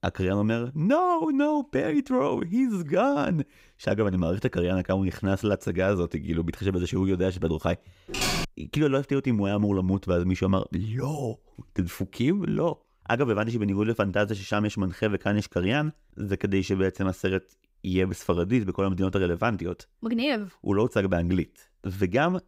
הקריין אומר, no, no, parry through, he's gone. שאגב, אני מעריך את הקריין, כמה הוא נכנס להצגה הזאת, כאילו, בהתחשב על שהוא יודע שאתה חי. כאילו, לא הפתיע אותי אם הוא היה אמור למות, ואז מישהו אמר, לא, אתם דפוקים? לא. אגב, הבנתי שבניגוד לפנטזיה ששם יש מנחה וכאן יש קריין, זה כדי שבעצם הסרט... יהיה בספרדית בכל המדינות הרלוונטיות. מגניב. הוא לא הוצג באנגלית. וגם